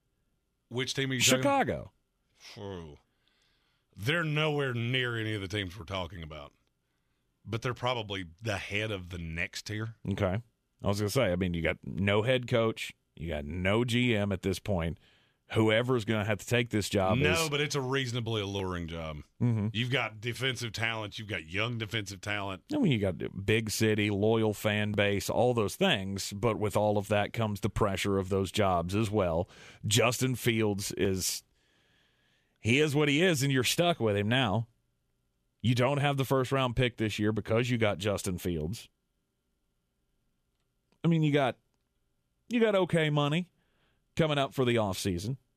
which team are you chicago, chicago. they're nowhere near any of the teams we're talking about but they're probably the head of the next tier okay i was gonna say i mean you got no head coach you got no gm at this point Whoever is gonna have to take this job. No, is. but it's a reasonably alluring job. Mm-hmm. You've got defensive talent, you've got young defensive talent. I mean you got big city, loyal fan base, all those things, but with all of that comes the pressure of those jobs as well. Justin Fields is he is what he is, and you're stuck with him now. You don't have the first round pick this year because you got Justin Fields. I mean, you got you got okay money. Coming up for the offseason